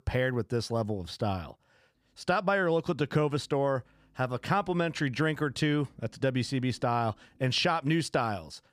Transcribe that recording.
paired with this level of style. Stop by your local Tecova store, have a complimentary drink or two, that's WCB style, and shop new styles.